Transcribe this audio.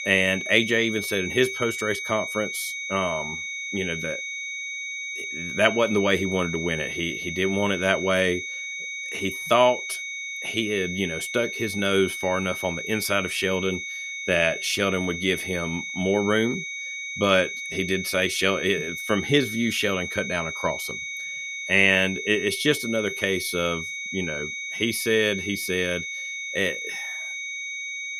And AJ even said in his post-race conference, um, you know that that wasn't the way he wanted to win it. He he didn't want it that way. He thought he had you know stuck his nose far enough on the inside of Sheldon that Sheldon would give him more room. But he did say, Sheldon, from his view, Sheldon cut down across him, and it's just another case of you know. He said, he said, it,